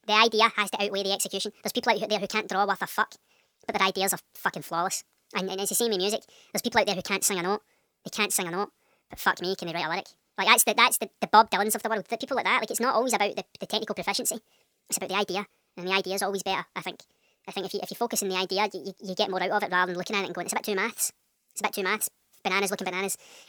The idea has to outweigh the execution. There's people out there who can't draw worth a fuck. But their ideas are fucking flawless, and and it's the same with music. There's people out there who can't sing a note, they can't sing a note, but fuck me, can they write a lyric? Like that's the that's the, the Bob Dylan's of the world. That people like that. Like it's not always about the, the technical proficiency. It's about the idea, and the idea is always better. I think, I think if you if you focus on the idea, you you, you get more out of it rather than looking at it and going, it's about two maths. It's about two maths bananas looking bananas